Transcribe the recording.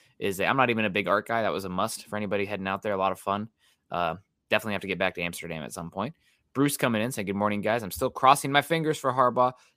is a, i'm not even a big art guy that was a must for anybody heading out there a lot of fun uh, definitely have to get back to amsterdam at some point Bruce coming in saying, Good morning, guys. I'm still crossing my fingers for Harbaugh.